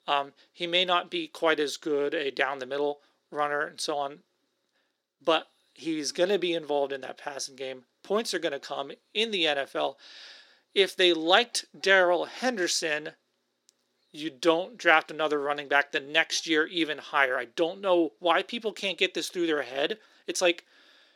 Um, he may not be quite as good a down the middle runner and so on, but. He's going to be involved in that passing game. Points are going to come in the NFL. If they liked Daryl Henderson, you don't draft another running back the next year even higher. I don't know why people can't get this through their head. It's like